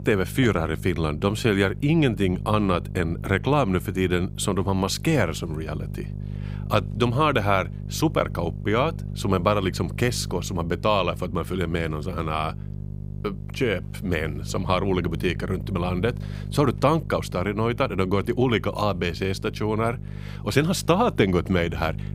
TV4 här i Finland, de säljer ingenting annat än reklam nu för tiden som de har maskerat som reality. Att de har det här superkopiat som är bara liksom kesko som man betalar för att man följer med och någon sån här Köpmän som har olika butiker runt i landet. Så har du och där De går till olika ABC-stationer. Och sen har staten gått med i det här.